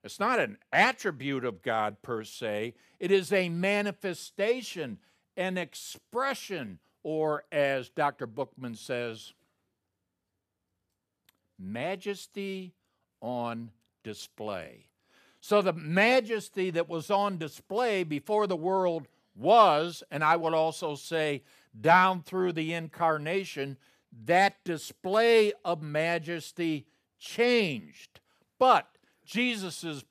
it's not an attribute of God per se, it is a manifestation, an expression, or as Dr. Bookman says, majesty on display. So the majesty that was on display before the world was, and I would also say, down through the incarnation. That display of majesty changed. But Jesus is